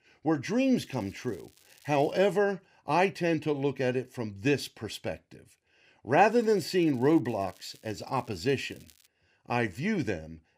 Where dreams come true. However, I tend to look at it from this perspective. Rather than seeing roadblocks as opposition, I view them